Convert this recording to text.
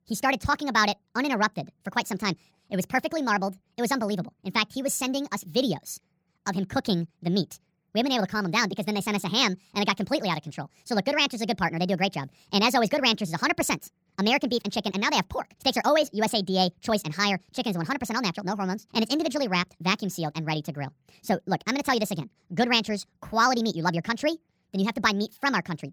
he started talking about it uninterrupted for quite some time it was perfectly marbled it was unbelievable in fact he was sending us videos of him cooking the meat. We haven't been able to calm them down because then they sent us a ham and it got completely out of control. So, look, Good Ranchers is a good partner. They do a great job. And as always, Good Ranchers is 100% American beef and chicken, and now they have pork. Steaks are always USADA choice and higher. Chicken is 100% all natural, no hormones, and it's individually wrapped, vacuum sealed, and ready to grill. So, look, I'm going to tell you this again Good Ranchers, quality meat. You love your country. Then you have to buy meat from our country.